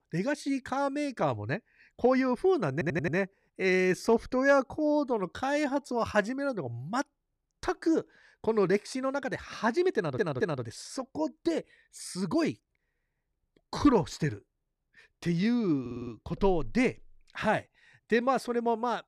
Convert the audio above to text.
レガシーカーメーカーもね、こういう風なね、ソフトウェアコードの開発を始めるのが全くこの歴史の中で初めてなので、そこですごい苦労してるっていうことではい。で、まあ、それも、ま